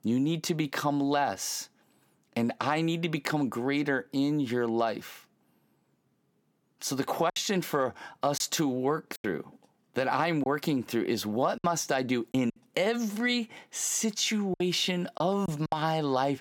You need to become less. And I need to become greater in your life. So, the question for us to work through that I'm working through is what must I do in every situation of my